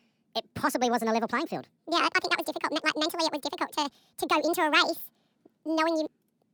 possibly wasn't a level playing field. Yeah, I think that was difficult. Met, like mentally it was difficult to to go into a race knowing you